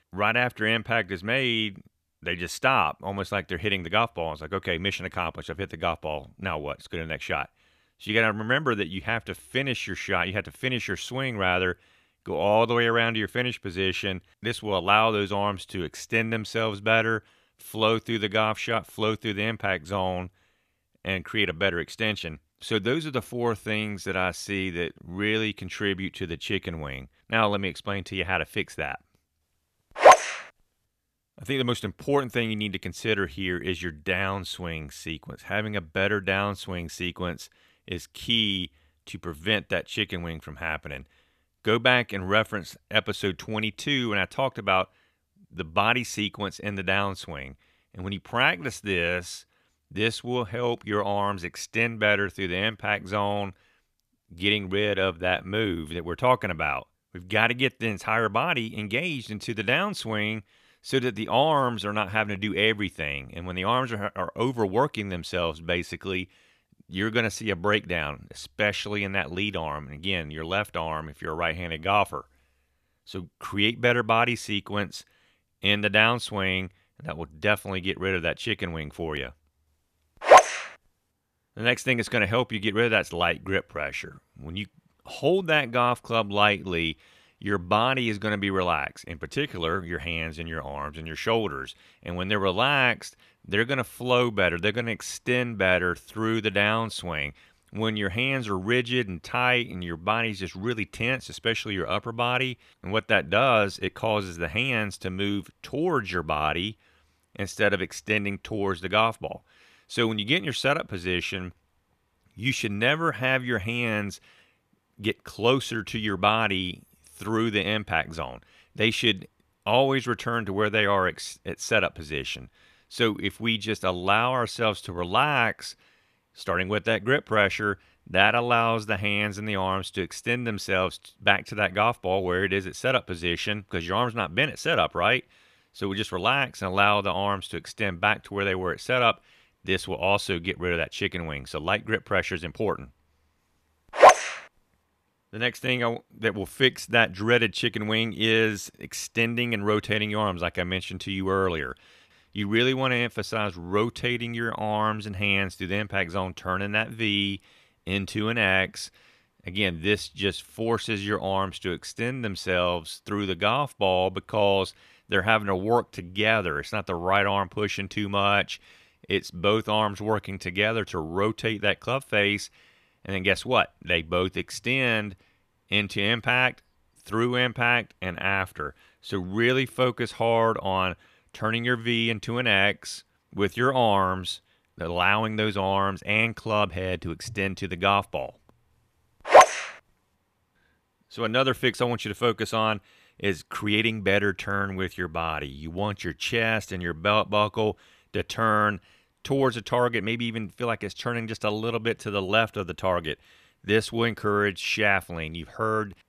right after impact is made, they just stop almost like they're hitting the golf ball. It's like, okay, mission accomplished. I've hit the golf ball. Now what? Let's go to the next shot. So you got to remember that you have to finish your shot. You have to finish your swing rather, go all the way around to your finish position. This will allow those arms to extend themselves better, flow through the golf shot, flow through the impact zone, and create a better extension. So those are the four things that I see that really contribute to the chicken wing. Now, let me explain to you how to fix that. I think the most important thing you need to consider here is your downswing sequence. Having a better downswing sequence is key to prevent that chicken wing from happening. Go back and reference episode 22 when I talked about the body sequence and the downswing. And when you practice this, this will help your arms extend better through the impact zone, getting rid of that move that we're talking about. We've got to get the entire body engaged into the downswing. So that the arms are not having to do everything, and when the arms are, are overworking themselves, basically, you're going to see a breakdown, especially in that lead arm. And again, your left arm if you're a right-handed golfer. So create better body sequence in the downswing, and that will definitely get rid of that chicken wing for you. The next thing that's going to help you get rid of that's light grip pressure. When you hold that golf club lightly. Your body is going to be relaxed, in particular, your hands and your arms and your shoulders. And when they're relaxed, they're going to flow better. They're going to extend better through the downswing. When your hands are rigid and tight and your body's just really tense, especially your upper body, and what that does, it causes the hands to move towards your body instead of extending towards the golf ball. So when you get in your setup position, you should never have your hands get closer to your body through the impact zone they should always return to where they are ex- at setup position so if we just allow ourselves to relax starting with that grip pressure that allows the hands and the arms to extend themselves back to that golf ball where it is at setup position because your arms not bent at setup right so we just relax and allow the arms to extend back to where they were at setup this will also get rid of that chicken wing so light grip pressure is important the next thing I, that will fix that dreaded chicken wing is extending and rotating your arms, like I mentioned to you earlier. You really want to emphasize rotating your arms and hands through the impact zone, turning that V into an X. Again, this just forces your arms to extend themselves through the golf ball because they're having to work together. It's not the right arm pushing too much, it's both arms working together to rotate that club face. And then, guess what? They both extend into impact, through impact, and after. So, really focus hard on turning your V into an X with your arms, allowing those arms and club head to extend to the golf ball. So, another fix I want you to focus on is creating better turn with your body. You want your chest and your belt buckle to turn towards a target maybe even feel like it's turning just a little bit to the left of the target. This will encourage chaffling. You've heard